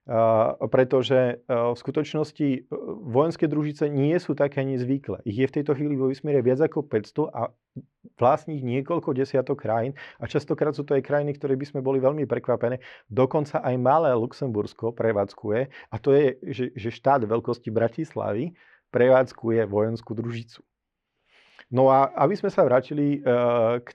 Uh, pretože uh, v skutočnosti vojenské družice nie sú také zvyklé. Ich je v tejto chvíli vo vysmiere viac ako 500 a vlastních niekoľko desiatok krajín a častokrát sú to aj krajiny, ktoré by sme boli veľmi prekvapené. Dokonca aj malé Luxembursko prevádzkuje a to je, že, že štát veľkosti Bratislavy prevádzkuje vojenskú družicu. No a aby sme sa vrátili